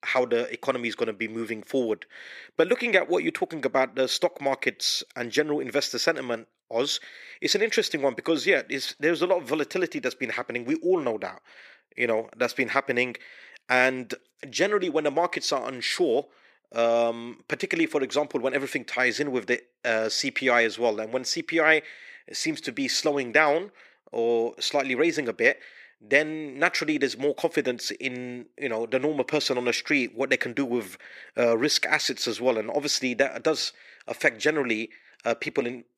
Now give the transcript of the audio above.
how the economy is going to be moving forward. But looking at what you're talking about, the stock markets and general investor sentiment, Oz, it's an interesting one because yeah, it's, there's a lot of volatility that's been happening. We all know that, you know, that's been happening. And generally, when the markets are unsure um particularly for example when everything ties in with the uh, cpi as well and when cpi seems to be slowing down or slightly raising a bit then naturally there's more confidence in you know the normal person on the street what they can do with uh, risk assets as well and obviously that does affect generally uh, people in